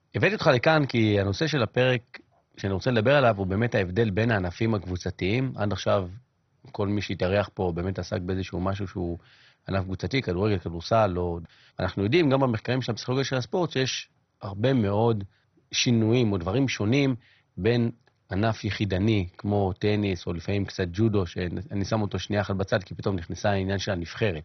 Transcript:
הבאתי אותך לכאן כי הנושא של הפרק שאני רוצה לדבר עליו הוא באמת ההבדל בין הענפים הקבוצתיים. עד עכשיו כל מי שהתארח פה באמת עסק באיזשהו משהו שהוא ענף קבוצתי, כדורגל, כדורסל, לא. או... אנחנו יודעים, גם במחקרים של הפסיכולוגיה של הספורט, שיש הרבה מאוד שינויים או דברים שונים בין ענף יחידני, כמו טניס, או לפעמים קצת ג'ודו, שאני שם אותו שנייה אחת בצד, כי פתאום נכנסה העניין של